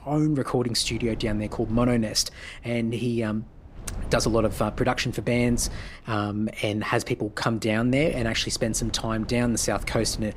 own recording studio down there called Mono Nest. And he, um, does a lot of uh, production for bands um, and has people come down there and actually spend some time down the south coast in a,